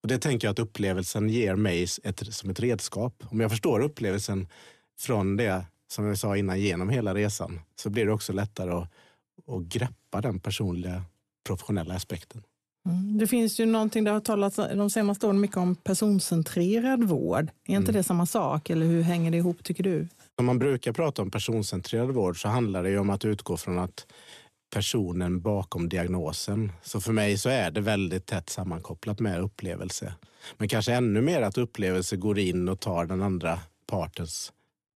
Och Det tänker jag att upplevelsen ger mig ett, som ett redskap. Om jag förstår upplevelsen från det, som jag sa innan, genom hela resan så blir det också lättare att, att greppa den personliga professionella aspekten. Det finns ju någonting, det har talats de senaste åren mycket om personcentrerad vård. Är inte mm. det samma sak? Eller hur hänger det ihop, tycker du? Om man brukar prata om personcentrerad vård så handlar det ju om att utgå från att personen bakom diagnosen. Så för mig så är det väldigt tätt sammankopplat med upplevelse. Men kanske ännu mer att upplevelse går in och tar den andra partens